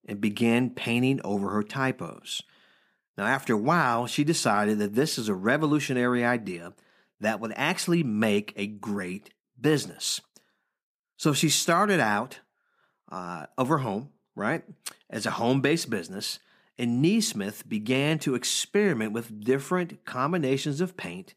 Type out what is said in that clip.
and began painting over her typos. Now, after a while, she decided that this is a revolutionary idea that would actually make a great business. So she started out uh, of her home, right, as a home-based business, and Neesmith began to experiment with different combinations of paint